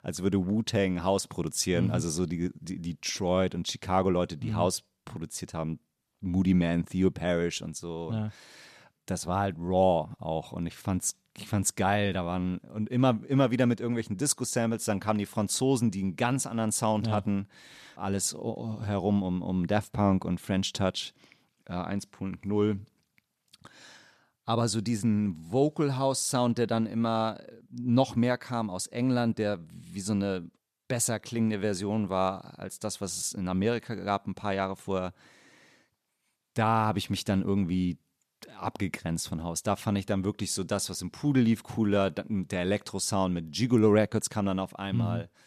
als würde Wu-Tang Haus produzieren, mhm. also so die, die Detroit- und Chicago-Leute, die Haus mhm. produziert haben, Moody Man, Theo Parrish und so. Ja. Das war halt Raw auch und ich fand's, ich fand's geil, da waren und immer, immer wieder mit irgendwelchen Disco-Samples, dann kamen die Franzosen, die einen ganz anderen Sound ja. hatten, alles oh, oh, herum um, um Death Punk und French-Touch. 1.0. Aber so diesen Vocal House Sound, der dann immer noch mehr kam aus England, der wie so eine besser klingende Version war als das, was es in Amerika gab ein paar Jahre vor, da habe ich mich dann irgendwie abgegrenzt von Haus. Da fand ich dann wirklich so das, was im Pudel lief, cooler. Der elektro Sound mit Gigolo Records kam dann auf einmal.